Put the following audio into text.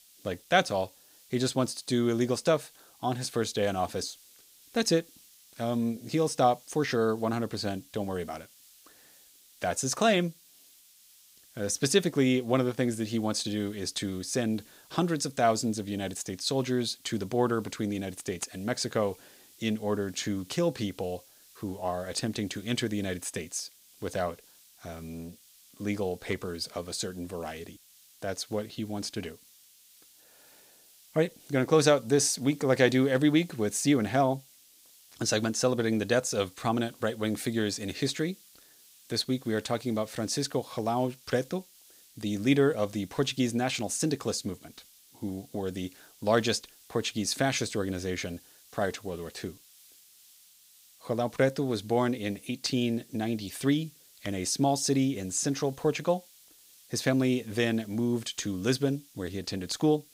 Like that's all. He just wants to do illegal stuff on his first day in office. That's it. Um, he'll stop for sure, 100%. Don't worry about it. That's his claim. Uh, specifically, one of the things that he wants to do is to send hundreds of thousands of United States soldiers to the border between the United States and Mexico in order to kill people who are attempting to enter the United States without um, legal papers of a certain variety. That's what he wants to do. All right, I'm going to close out this week, like I do every week, with See You in Hell, a segment celebrating the deaths of prominent right wing figures in history. This week, we are talking about Francisco Jalão Preto, the leader of the Portuguese National Syndicalist Movement, who were the largest Portuguese fascist organization prior to World War II. Jalão Preto was born in 1893 in a small city in central Portugal. His family then moved to Lisbon, where he attended school.